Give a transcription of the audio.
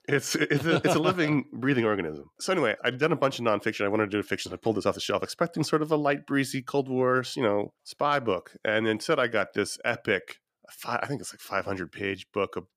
It's it's a living, breathing organism. So anyway, I've done a bunch of nonfiction. I wanted to do a fiction. So I pulled this off the shelf, expecting sort of a light, breezy Cold War, you know, spy book. And instead, I got this epic, I think it's like 500 page book